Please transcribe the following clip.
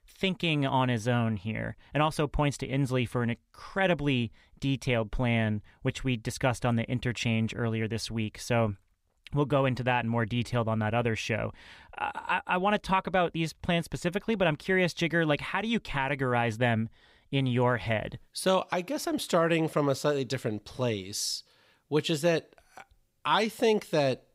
thinking on his own here and also points to Inslee for an incredibly detailed plan, which we discussed on the interchange earlier this week, so we 'll go into that in more detail on that other show i I want to talk about these plans specifically, but i 'm curious, Jigger, like how do you categorize them? in your head. So, I guess I'm starting from a slightly different place, which is that I think that